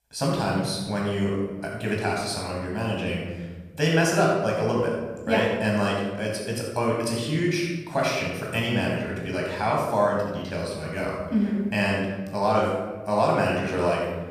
sometimes when you give a task to someone who you're managing, they mess it up like a little bit, right? Yeah. And like it's it's a, it's a huge question for any manager to be like, how far into the details do I go? Mm-hmm. And a lot of a lot of managers are like.